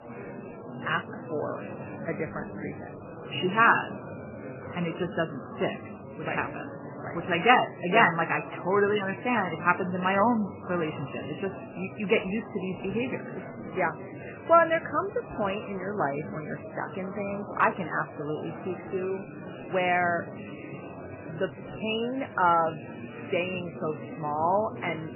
ask for a different treatment? She has, and it just doesn't stick. Which happens, which I get again. Like I totally understand. It happens in my own relationship. It just you you get used to these behaviors. Yeah. Well, and there comes a point in your life when you're stuck in things. I can absolutely speak to where the pain of staying so small and